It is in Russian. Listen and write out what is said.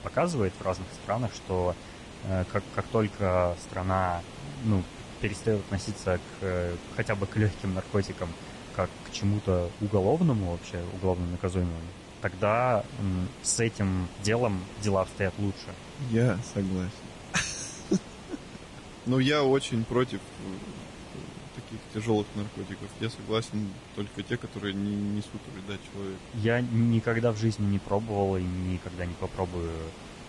показывает в разных странах, что как, как только страна ну, перестает относиться к, хотя бы к легким наркотикам, как к чему-то уголовному вообще, уголовно наказуемому, тогда с этим делом дела обстоят лучше. Я согласен. Ну, я очень против таких тяжелых наркотиков. Я согласен, только те, которые не несут рыда человеку. Я никогда в жизни не пробовал и никогда не попробую